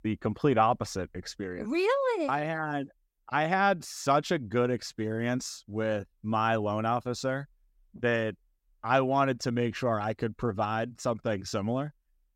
the complete opposite experience. Really? I had. I had such a good experience with my loan officer that I wanted to make sure I could provide something similar.